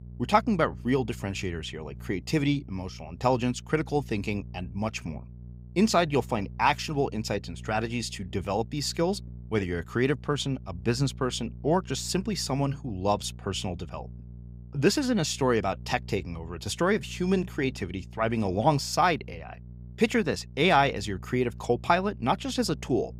We're talking about real differentiators here, like creativity, emotional intelligence, critical thinking, and much more. Inside, you'll find actionable insights and strategies to develop these skills, whether you're a creative person, a business person, or just simply someone who loves personal development. This isn't a story about tech taking over, it's a story of human creativity thriving alongside AI. Picture this AI as your creative co pilot, not just as a tool,